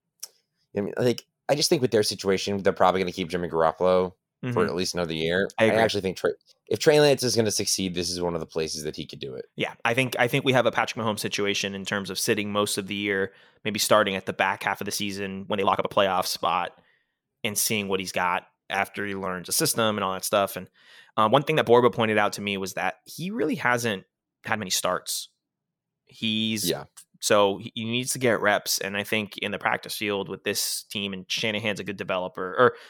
uh, I, mean, I think I just think with their situation, they're probably going to keep Jimmy Garoppolo mm-hmm. for at least another year. I, I agree. actually think tra- if Trey Lance is going to succeed, this is one of the places that he could do it. Yeah, I think I think we have a Patrick Mahomes situation in terms of sitting most of the year, maybe starting at the back half of the season when they lock up a playoff spot and seeing what he's got after he learns the system and all that stuff. And uh, one thing that Borba pointed out to me was that he really hasn't had many starts he's yeah so he needs to get reps and i think in the practice field with this team and shanahan's a good developer or